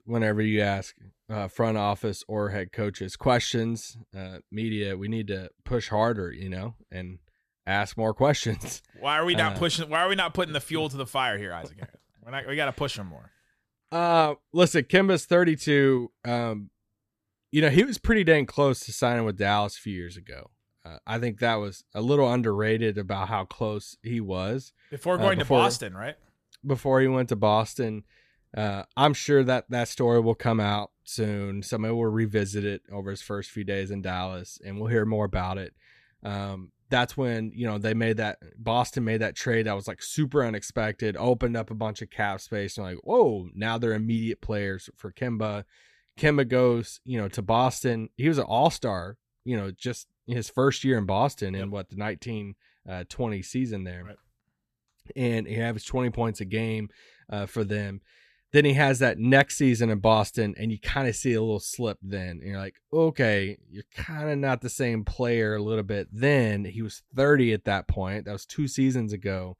whenever you ask uh, front office or head coaches questions. Uh, media, we need to push harder, you know, and ask more questions. Why are we not uh, pushing? Why are we not putting the fuel to the fire here, Isaac Harris? we got to push them more. Uh, listen, Kimba's thirty-two. Um, you know he was pretty dang close to signing with Dallas a few years ago. Uh, I think that was a little underrated about how close he was before going uh, before, to Boston, right? Before he went to Boston, uh, I'm sure that that story will come out soon. Somebody will revisit it over his first few days in Dallas, and we'll hear more about it. Um. That's when, you know, they made that. Boston made that trade that was like super unexpected, opened up a bunch of cap space. And like, whoa, now they're immediate players for Kemba. Kemba goes, you know, to Boston. He was an all star, you know, just his first year in Boston yep. in what the 19 uh, 20 season there. Right. And he has 20 points a game uh for them. Then he has that next season in Boston, and you kind of see a little slip. Then and you're like, okay, you're kind of not the same player a little bit. Then he was 30 at that point. That was two seasons ago,